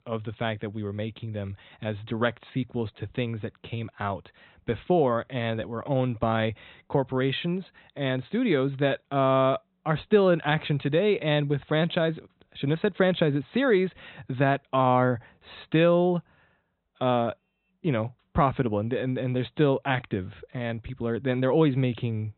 of the fact that we were making them as direct sequels to things that came out before and that were owned by corporations and studios that uh are still in action today and with franchise I shouldn't have said franchises series that are still uh, you know profitable and, and and they're still active and people are then they're always making